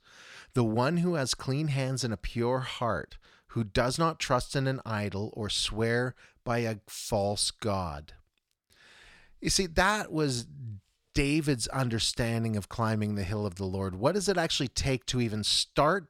The one who has clean hands and a pure heart, who does not trust in an idol or swear by a false God. You see, that was. David's understanding of climbing the hill of the Lord. What does it actually take to even start